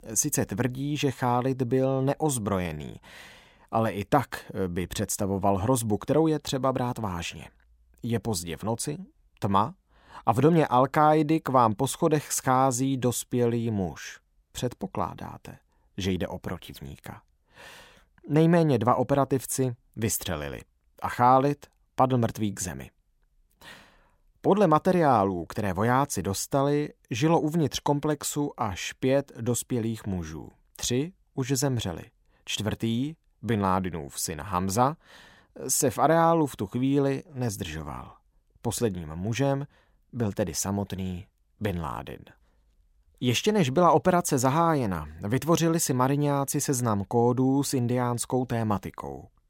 sice tvrdí, že Chálid byl neozbrojený, ale i tak by představoval hrozbu, kterou je třeba brát vážně. Je pozdě v noci, tma a v domě al k vám po schodech schází dospělý muž. Předpokládáte, že jde o protivníka. Nejméně dva operativci vystřelili a chálit padl mrtvý k zemi. Podle materiálů, které vojáci dostali, žilo uvnitř komplexu až pět dospělých mužů. Tři už zemřeli. Čtvrtý, bin Ládinův syn Hamza, se v areálu v tu chvíli nezdržoval. Posledním mužem byl tedy samotný bin Laden. Ještě než byla operace zahájena, vytvořili si mariňáci seznam kódů s indiánskou tématikou.